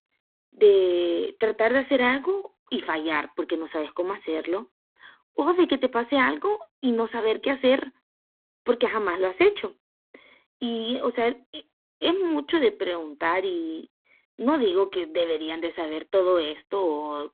de tratar de hacer algo y fallar porque no sabes cómo hacerlo, o de que te pase algo y no saber qué hacer porque jamás lo has hecho. Y, o sea, es mucho de preguntar y no digo que deberían de saber todo esto o,